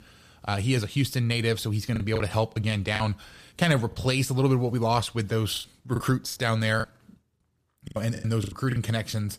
Uh, he is a Houston native, so he's gonna be able to help again down Kind of replace a little bit of what we lost with those recruits down there, you know, and and those recruiting connections.